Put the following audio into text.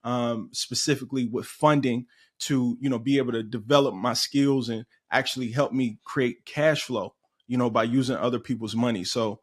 um, specifically with funding to, you know, be able to develop my skills and actually help me create cash flow you know, by using other people's money. So